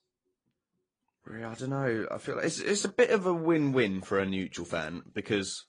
yeah, I don't know. I feel like it's it's a bit of a win-win for a neutral fan because,